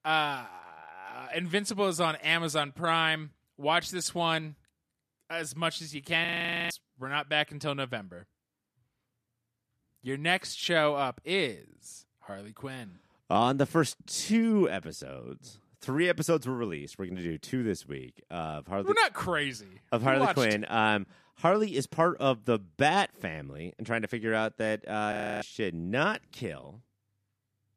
invincible is on Amazon prime. Watch this one as much as you can. we're not back until November. Your next show up is Harley Quinn on the first two episodes. Three episodes were released. We're going to do two this week of Harley. We're not crazy of Harley watched- Quinn. Um, Harley is part of the Bat family and trying to figure out that uh, should not kill